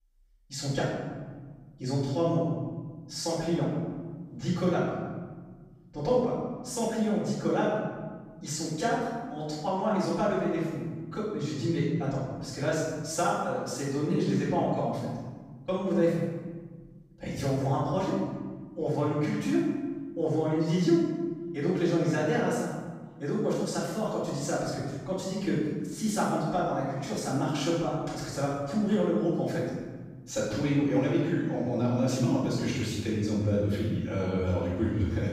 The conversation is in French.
Ils sont quatre. Ils ont trois mois, 100 clients, 10 collabs. T'entends ou pas 100 clients, 10 collabs. Ils sont quatre en trois mois. Ils n'ont pas levé des fonds. Co- mais je lui dis, mais attends, parce que là, ça euh, ces données, je ne les ai pas encore en fait. Comment vous avez fait ben, Il dit, on vend un projet. On vend une culture. On vend une vision. Et donc, les gens, ils adhèrent à ça. Et donc moi je trouve ça fort quand tu dis ça parce que quand tu dis que si ça rentre pas dans la culture ça marche pas parce que ça va pourrir le groupe en fait. Ça pourrit beau. et on l'a vécu. On, on a on a c'est marrant hein, parce que je te citais l'exemple là d'Ophélie. Euh, alors du coup je,